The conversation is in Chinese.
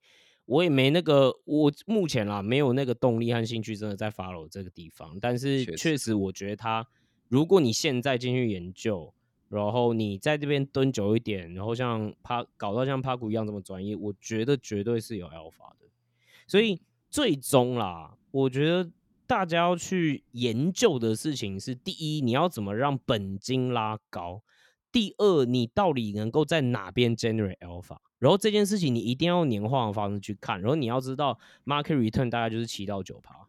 ，我也没那个，我目前啦没有那个动力和兴趣，真的在 follow 这个地方。但是确实，我觉得他。如果你现在进去研究，然后你在这边蹲久一点，然后像趴，搞到像趴谷一样这么专业，我觉得绝对是有 alpha 的。所以最终啦，我觉得大家要去研究的事情是：第一，你要怎么让本金拉高；第二，你到底能够在哪边 generate alpha。然后这件事情你一定要年化的方式去看。然后你要知道 market return 大概就是七到九趴